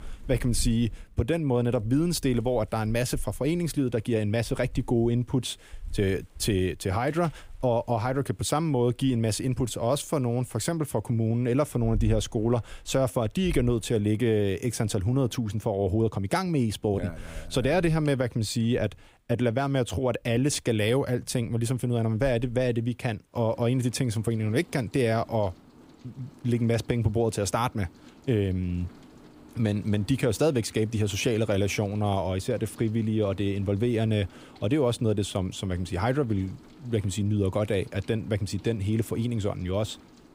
hvad kan man sige, på den måde netop vidensdele, hvor at der er en masse fra foreningslivet, der giver en masse rigtig gode inputs til, til, til, Hydra, og, og Hydra kan på samme måde give en masse inputs også for nogen, for eksempel for kommunen eller for nogle af de her skoler, sørge for, at de ikke er nødt til at lægge x antal 100.000 for at overhovedet at komme i gang med e-sporten. Ja, ja, ja. Så det er det her med, hvad kan man sige, at, at lade være med at tro, at alle skal lave alting, og ligesom finde ud af, hvad er det, hvad er det vi kan, og, og en af de ting, som foreningen ikke kan, det er at lægge en masse penge på bordet til at starte med. Øhm, men, men de kan jo stadigvæk skabe de her sociale relationer, og især det frivillige og det involverende. Og det er jo også noget af det, som, som kan man sige, Hydra vil kan man sige, nyder godt af, at den, hvad kan man sige, den hele foreningsånden jo også,